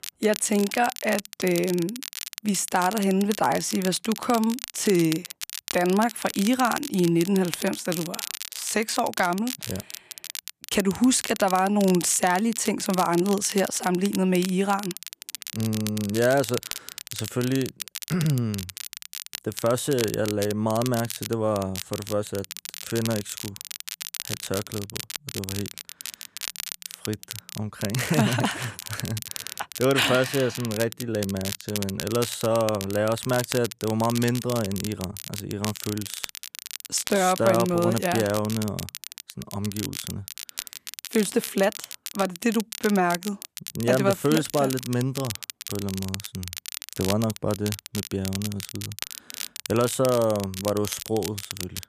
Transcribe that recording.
Jeg tænker, at øh vi starter henne ved dig, siger, Hvis du kom til Danmark fra Iran i 1990, da du var seks år gammel, ja. kan du huske, at der var nogle særlige ting, som var anderledes her sammenlignet med Iran? Mm, ja, altså selvfølgelig. det første, jeg lagde meget mærke til, det var for det første, at kvinder ikke skulle have tørklæde på. Og det var helt frit omkring. det var det første, jeg sådan rigtig lagde mærke til, men ellers så lagde jeg også mærke til, at det var meget mindre end Iran. Altså Iran føles større, større på, en på en måde, grund af ja. bjergene og omgivelserne. Føles det flat? Var det det, du bemærkede? Jamen, ja, det, det var føles flat, bare ja. lidt mindre på en eller anden måde. Sådan. Det var nok bare det med bjergene og så videre. Ellers så var det jo sproget, selvfølgelig.